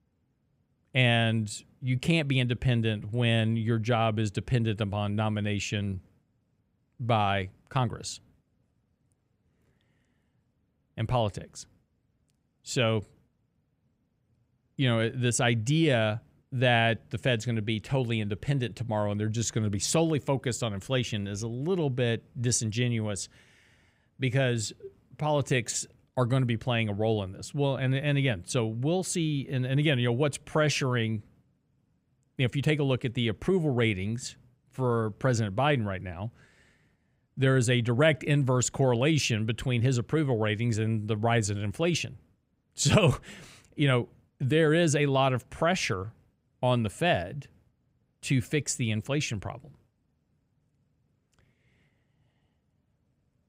And you can't be independent when your job is dependent upon nomination by Congress and politics. So, you know, this idea. That the Fed's going to be totally independent tomorrow, and they're just going to be solely focused on inflation, is a little bit disingenuous, because politics are going to be playing a role in this. Well, and, and again, so we'll see. And, and again, you know, what's pressuring? You know, if you take a look at the approval ratings for President Biden right now, there is a direct inverse correlation between his approval ratings and the rise in inflation. So, you know, there is a lot of pressure. On the Fed to fix the inflation problem.